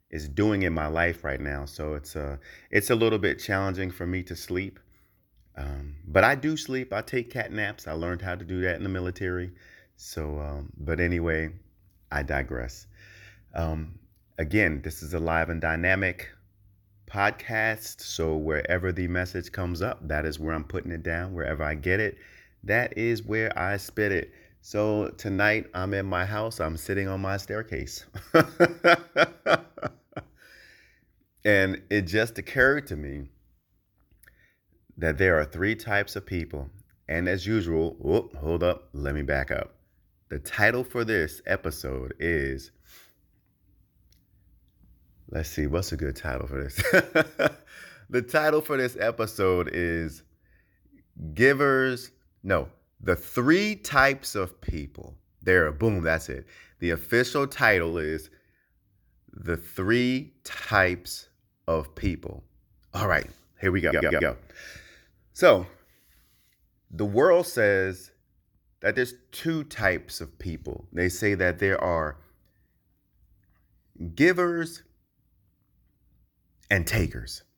Is doing in my life right now, so it's a uh, it's a little bit challenging for me to sleep. Um, but I do sleep. I take cat naps. I learned how to do that in the military. So, um, but anyway, I digress. Um, again, this is a live and dynamic podcast. So wherever the message comes up, that is where I'm putting it down. Wherever I get it, that is where I spit it. So tonight I'm in my house. I'm sitting on my staircase. and it just occurred to me that there are three types of people. and as usual, whoop, hold up, let me back up. the title for this episode is. let's see, what's a good title for this? the title for this episode is givers? no, the three types of people. there, boom, that's it. the official title is the three types. Of people, all right, here we go. So, the world says that there's two types of people, they say that there are givers and takers,